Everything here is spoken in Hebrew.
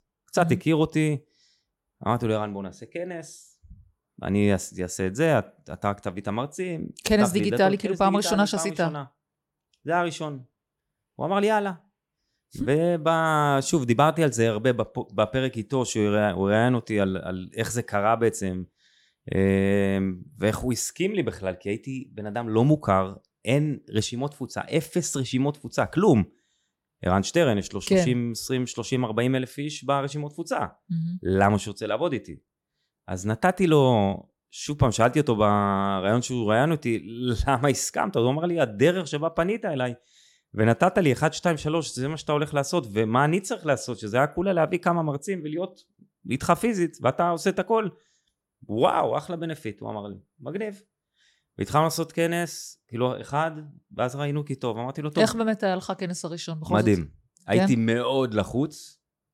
קצת mm-hmm. הכיר אותי, אמרתי לו, ערן, בוא נעשה כנס, אני אעשה את זה, אתר כתבי את, את, את המרצים. כנס דיגיטלי, כאילו פעם, דיגיטל פעם ראשונה שעשית. זה היה הראשון. הוא אמר לי, יאללה. Mm-hmm. ושוב, דיברתי על זה הרבה בפרק איתו, שהוא ראיין רע, אותי על, על איך זה קרה בעצם, ואיך הוא הסכים לי בכלל, כי הייתי בן אדם לא מוכר, אין רשימות תפוצה, אפס רשימות תפוצה, כלום. ערן שטרן, יש לו 30, כן. 20, 30, 40 אלף איש ברשימות תפוצה, mm-hmm. למה שהוא רוצה לעבוד איתי? אז נתתי לו, שוב פעם שאלתי אותו ברעיון שהוא ראיין אותי, למה הסכמת? הוא אמר לי, הדרך שבה פנית אליי, ונתת לי 1, 2, 3, זה מה שאתה הולך לעשות, ומה אני צריך לעשות? שזה היה כולה להביא כמה מרצים ולהיות איתך פיזית, ואתה עושה את הכל, וואו, אחלה בנפיט, הוא אמר לי, מגניב. והתחלנו לעשות כנס, כאילו אחד, ואז ראינו כי טוב, אמרתי לו, טוב. איך באמת היה לך הכנס הראשון בכל מדהים. זאת? מדהים. הייתי כן? מאוד לחוץ,